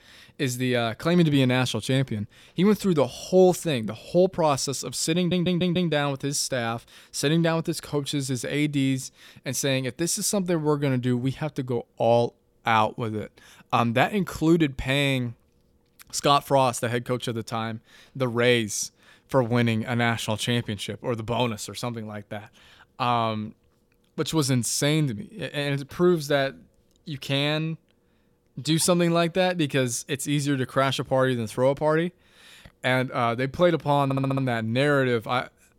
is the uh, claiming to be a national champion he went through the whole thing the whole process of sitting down with his staff sitting down with his coaches his ad's and saying if this is something we're going to do we have to go all out with it um, that included paying scott frost the head coach at the time the rays for winning a national championship or the bonus or something like that, um, which was insane to me. And it proves that you can do something like that because it's easier to crash a party than throw a party. And uh, they played upon that narrative. I,